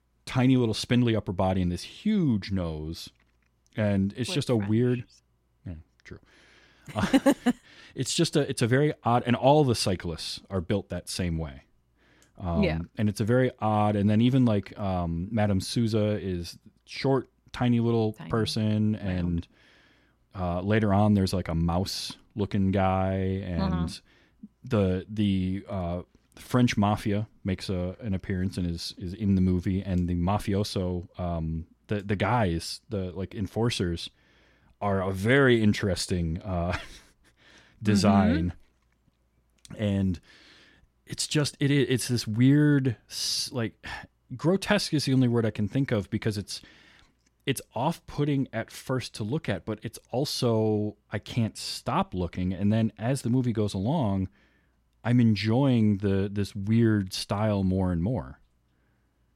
tiny little spindly upper body and this huge nose and it's We're just trash. a weird yeah, true uh, it's just a it's a very odd and all the cyclists are built that same way um, yeah and it's a very odd and then even like um Madame Souza is Short, tiny little tiny. person, and wow. uh, later on, there's like a mouse-looking guy, and uh-huh. the the uh, French mafia makes a, an appearance and is, is in the movie, and the mafioso, um, the the guys, the like enforcers, are a very interesting uh, design, mm-hmm. and it's just it is it's this weird like. Grotesque is the only word I can think of because it's it's off putting at first to look at, but it's also I can't stop looking. And then as the movie goes along, I'm enjoying the this weird style more and more.